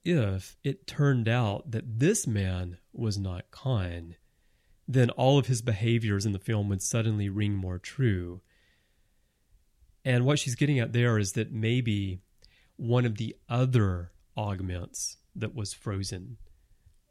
if it turned out that this man was not khan then all of his behaviors in the film would suddenly ring more true and what she's getting at there is that maybe one of the other augments that was frozen